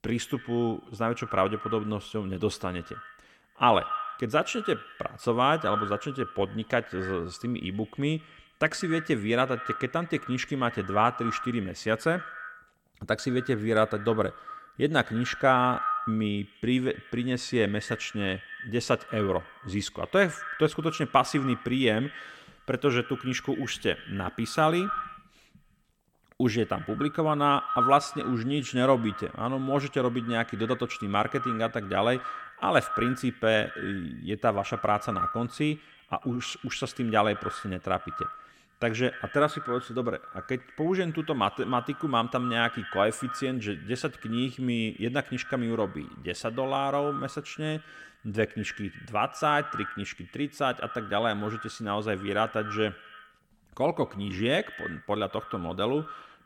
prístupu s najväčšou pravdepodobnosťou nedostanete. Ale keď začnete pracovať alebo začnete podnikať s, s tými e-bookmi, tak si viete vyrátať, keď tam tie knižky máte 2, 3, 4 mesiace, tak si viete vyrátať, dobre, jedna knižka mi prí, prinesie mesačne 10 eur zisku. A to je, to je skutočne pasívny príjem pretože tú knižku už ste napísali, už je tam publikovaná a vlastne už nič nerobíte. Áno, môžete robiť nejaký dodatočný marketing a tak ďalej, ale v princípe je tá vaša práca na konci a už, už sa s tým ďalej proste netrápite. Takže a teraz si povedzte, dobre, a keď použijem túto matematiku, mám tam nejaký koeficient, že 10 kníh mi, jedna knižka mi urobí 10 dolárov mesačne, dve knižky 20, tri knižky 30 a tak ďalej. Môžete si naozaj vyrátať, že koľko knižiek podľa tohto modelu